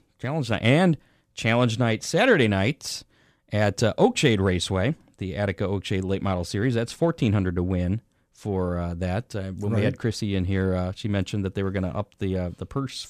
Challenge Night and Challenge Night Saturday nights at uh, Oakshade Raceway, the Attica Oakshade Late Model Series. That's fourteen hundred to win. For uh, that, uh, when right. we had Chrissy in here, uh, she mentioned that they were going to up the uh, the purse